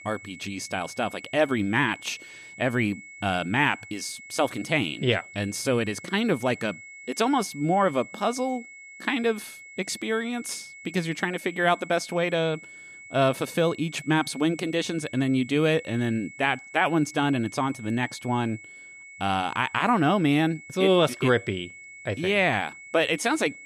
RPG style stuff. Like every match, every uh map is self-contained. Yeah. And so it is kind of like a it's almost more of a puzzle kind of experience because you're trying to figure out the best way to uh fulfill each map's win conditions and then you do it and then that that one's done and it's on to the next one. Uh I, I don't know, man. It's it, a little less it, grippy, it, I think. Yeah. But it sounds like